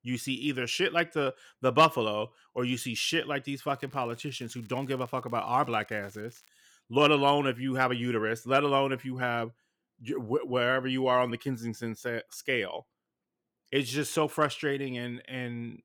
you see either shit like the, the buffalo or you see shit like these fucking politicians who don't give a fuck about our black asses, let alone if you have a uterus, let alone if you have wherever you are on the kensington scale. it's just so frustrating and, and